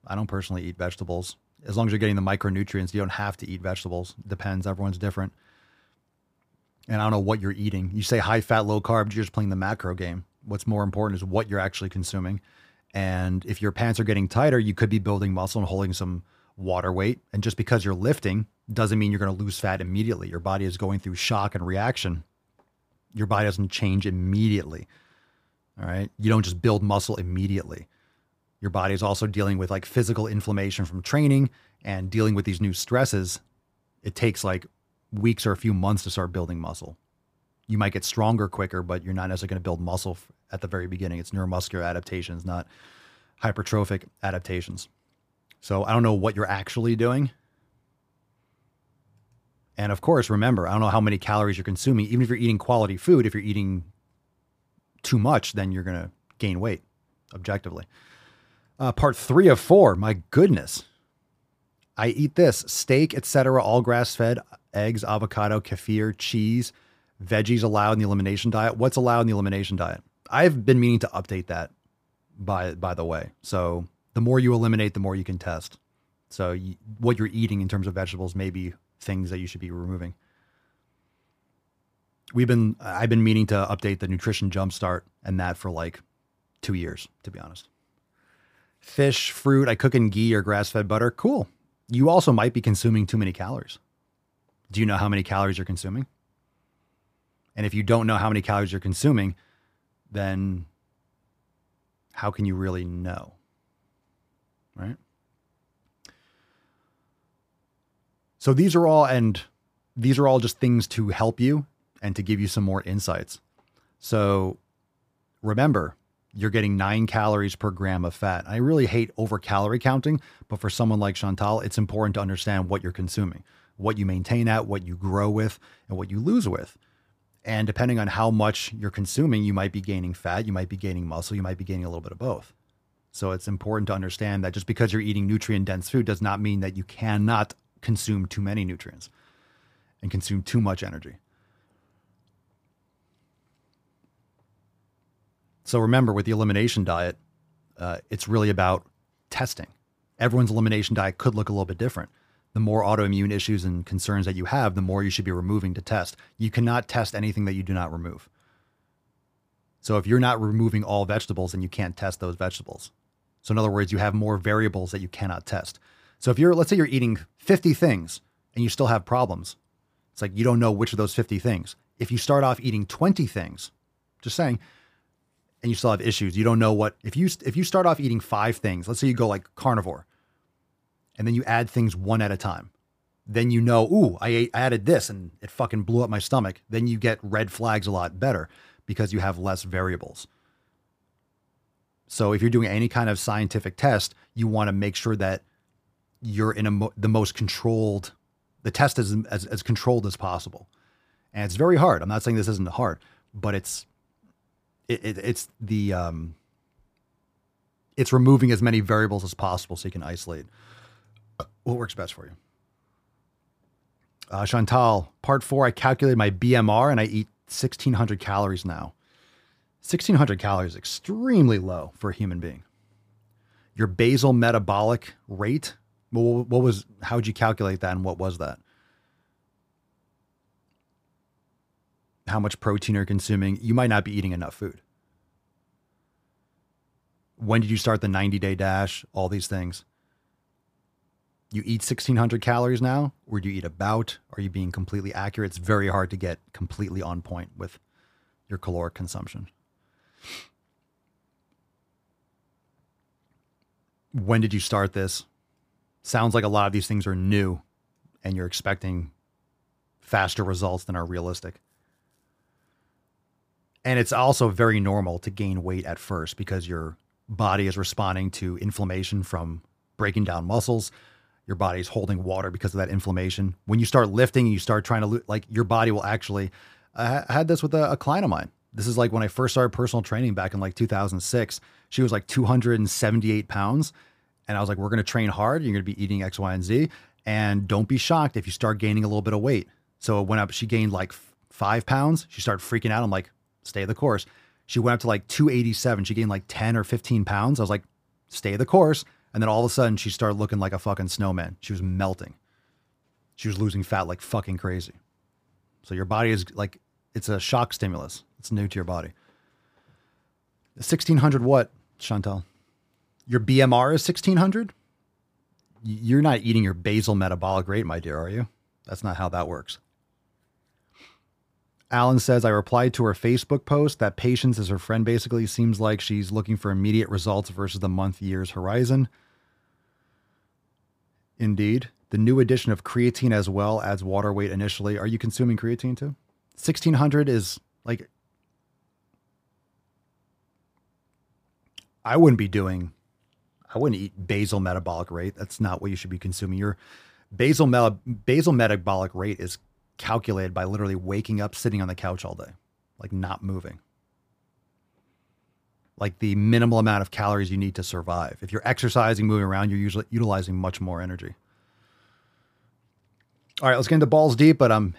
i don't personally eat vegetables as long as you're getting the micronutrients you don't have to eat vegetables depends everyone's different and i don't know what you're eating you say high fat low carbs you're just playing the macro game what's more important is what you're actually consuming and if your pants are getting tighter you could be building muscle and holding some Water weight. And just because you're lifting doesn't mean you're going to lose fat immediately. Your body is going through shock and reaction. Your body doesn't change immediately. All right. You don't just build muscle immediately. Your body is also dealing with like physical inflammation from training and dealing with these new stresses. It takes like weeks or a few months to start building muscle. You might get stronger quicker, but you're not necessarily going to build muscle at the very beginning. It's neuromuscular adaptations, not hypertrophic adaptations. So I don't know what you're actually doing, and of course, remember I don't know how many calories you're consuming. Even if you're eating quality food, if you're eating too much, then you're gonna gain weight. Objectively, uh, part three of four. My goodness, I eat this steak, etc. All grass-fed eggs, avocado, kefir, cheese, veggies allowed in the elimination diet. What's allowed in the elimination diet? I've been meaning to update that. By by the way, so. The more you eliminate, the more you can test. So, you, what you're eating in terms of vegetables, may be things that you should be removing. We've been, I've been meaning to update the nutrition jumpstart and that for like two years, to be honest. Fish, fruit, I cook in ghee or grass-fed butter. Cool. You also might be consuming too many calories. Do you know how many calories you're consuming? And if you don't know how many calories you're consuming, then how can you really know? right so these are all and these are all just things to help you and to give you some more insights so remember you're getting 9 calories per gram of fat i really hate over calorie counting but for someone like chantal it's important to understand what you're consuming what you maintain at what you grow with and what you lose with and depending on how much you're consuming you might be gaining fat you might be gaining muscle you might be gaining a little bit of both so it's important to understand that just because you're eating nutrient-dense food does not mean that you cannot consume too many nutrients and consume too much energy. so remember with the elimination diet, uh, it's really about testing. everyone's elimination diet could look a little bit different. the more autoimmune issues and concerns that you have, the more you should be removing to test. you cannot test anything that you do not remove. so if you're not removing all vegetables and you can't test those vegetables, so in other words, you have more variables that you cannot test. So if you're, let's say you're eating 50 things and you still have problems, it's like you don't know which of those 50 things. If you start off eating 20 things, just saying, and you still have issues, you don't know what. If you if you start off eating five things, let's say you go like carnivore, and then you add things one at a time, then you know, ooh, I, ate, I added this and it fucking blew up my stomach. Then you get red flags a lot better because you have less variables. So, if you're doing any kind of scientific test, you want to make sure that you're in a, the most controlled. The test is as, as controlled as possible, and it's very hard. I'm not saying this isn't hard, but it's it, it, it's the um, it's removing as many variables as possible so you can isolate. What works best for you, uh, Chantal? Part four. I calculated my BMR and I eat 1,600 calories now. 1600 calories is extremely low for a human being. Your basal metabolic rate, what was? how would you calculate that and what was that? How much protein are you consuming? You might not be eating enough food. When did you start the 90 day dash? All these things. You eat 1600 calories now, or do you eat about? Are you being completely accurate? It's very hard to get completely on point with your caloric consumption. When did you start this? Sounds like a lot of these things are new and you're expecting faster results than are realistic. And it's also very normal to gain weight at first because your body is responding to inflammation from breaking down muscles. Your body is holding water because of that inflammation. When you start lifting, and you start trying to, lo- like, your body will actually, I had this with a, a client of mine. This is like when I first started personal training back in like 2006. She was like 278 pounds. And I was like, we're going to train hard. You're going to be eating X, Y, and Z. And don't be shocked if you start gaining a little bit of weight. So it went up. She gained like five pounds. She started freaking out. I'm like, stay the course. She went up to like 287. She gained like 10 or 15 pounds. I was like, stay the course. And then all of a sudden, she started looking like a fucking snowman. She was melting. She was losing fat like fucking crazy. So your body is like, it's a shock stimulus. It's new to your body. Sixteen hundred, what, Chantal? Your BMR is sixteen hundred. You're not eating your basal metabolic rate, my dear, are you? That's not how that works. Alan says I replied to her Facebook post that patience is her friend. Basically, seems like she's looking for immediate results versus the month, years horizon. Indeed, the new addition of creatine as well adds water weight initially. Are you consuming creatine too? Sixteen hundred is like. I wouldn't be doing I wouldn't eat basal metabolic rate that's not what you should be consuming your basal me- basal metabolic rate is calculated by literally waking up sitting on the couch all day like not moving like the minimal amount of calories you need to survive if you're exercising moving around you're usually utilizing much more energy all right, let's get into balls deep, but I'm